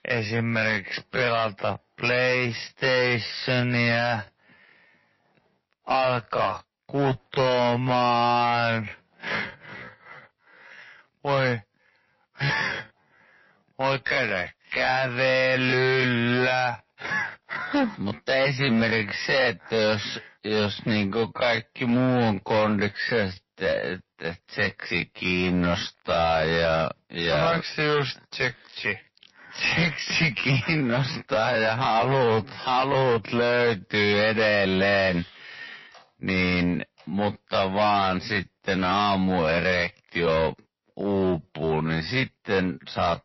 pelata Playstationia, alkaa kutomaan, voi, voi, käydä kävelyllä. Mutta esimerkiksi se, että jos, jos niin kaikki muu on että, seksi kiinnostaa ja, ja just seksi? kiinnostaa ja haluut, haluut löytyy edelleen, niin, mutta vaan sitten aamuerektio uupuu, niin sitten